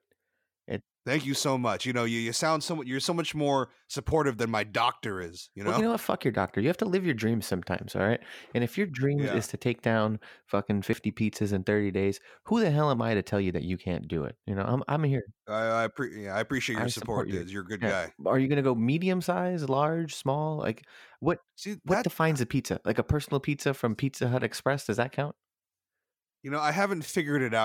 Thank you so much. You know, you you sound so you're so much more supportive than my doctor is. You know, well, you know what? Fuck your doctor. You have to live your dreams sometimes. All right, and if your dream yeah. is to take down fucking fifty pizzas in thirty days, who the hell am I to tell you that you can't do it? You know, I'm I'm here. I, I, pre- yeah, I appreciate your I support. support you. dude. you're a good yeah. guy. Are you gonna go medium size, large, small? Like what? See, what that- defines a pizza? Like a personal pizza from Pizza Hut Express? Does that count? You know, I haven't figured it